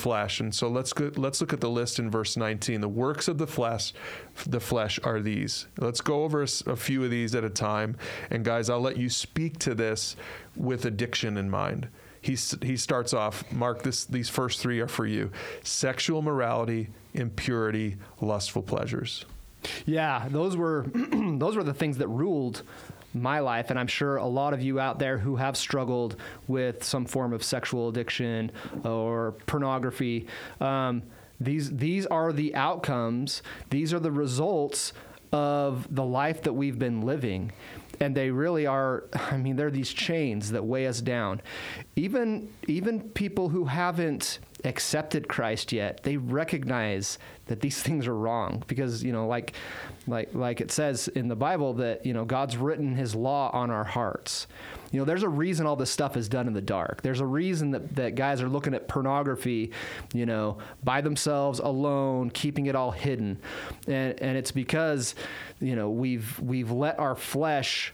flesh and so let's, go, let's look at the list in verse 19 the works of the flesh the flesh are these let's go over a, a few of these at a time and guys i'll let you speak to this with addiction in mind he, he starts off mark this, these first three are for you sexual morality impurity lustful pleasures yeah those were those were the things that ruled my life and i'm sure a lot of you out there who have struggled with some form of sexual addiction or pornography um, these these are the outcomes these are the results of the life that we've been living and they really are i mean they're these chains that weigh us down even even people who haven't accepted christ yet they recognize that these things are wrong because you know like like like it says in the bible that you know god's written his law on our hearts you know there's a reason all this stuff is done in the dark there's a reason that, that guys are looking at pornography you know by themselves alone keeping it all hidden and and it's because you know we've we've let our flesh